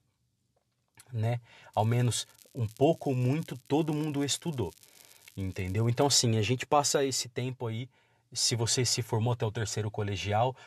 né? Ao menos um pouco muito todo mundo estudou entendeu então assim, a gente passa esse tempo aí se você se formou até o terceiro colegial